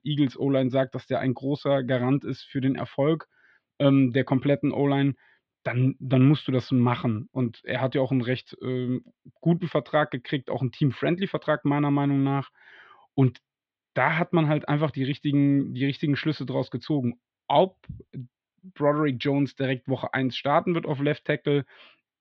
Eagles-O-Line sagt, dass der ein großer Garant ist für den Erfolg ähm, der kompletten O-Line, dann, dann musst du das machen. Und er hat ja auch einen recht äh, guten Vertrag gekriegt, auch einen team-friendly Vertrag, meiner Meinung nach. Und da hat man halt einfach die richtigen, die richtigen Schlüsse daraus gezogen. Ob Broderick Jones direkt Woche 1 starten wird auf Left Tackle,